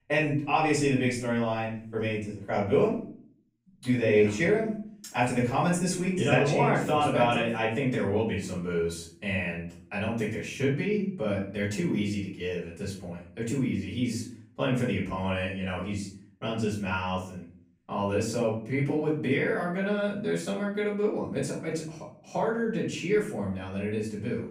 and obviously the big storyline for me does the crowd boo him? Do they you know. cheer him? After the comments this week, does you know, the that more I've the thought about it, I think there will be some boos, and I don't think there should be, but they're too easy to give at this point. They're too easy. He's playing for the opponent, you know, he runs his mouth and all this. So people with beer are gonna there's some are gonna boo him. it's, it's h- harder to cheer for him now than it is to boo.